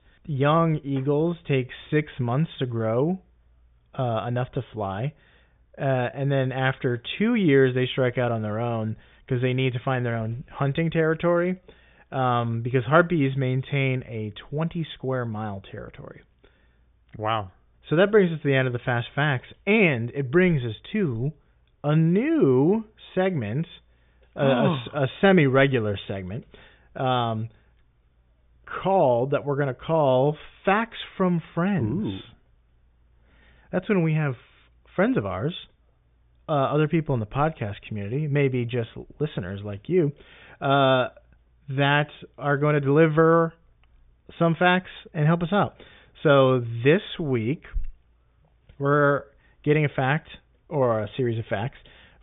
Young eagles take six months to grow uh, enough to fly, uh, and then after two years, they strike out on their own because they need to find their own hunting territory. Um, because harpies maintain a twenty square mile territory. Wow. So that brings us to the end of the Fast Facts, and it brings us to a new segment, oh. a, a semi regular segment um, called that we're going to call Facts from Friends. Ooh. That's when we have friends of ours, uh, other people in the podcast community, maybe just listeners like you, uh, that are going to deliver some facts and help us out. So this week we're getting a fact or a series of facts